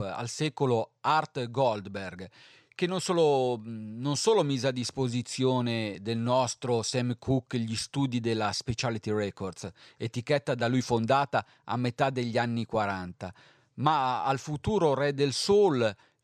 al secolo Art Goldberg, che non solo, non solo mise a disposizione del nostro Sam Cooke gli studi della Speciality Records, etichetta da lui fondata a metà degli anni 40, ma al futuro re del soul,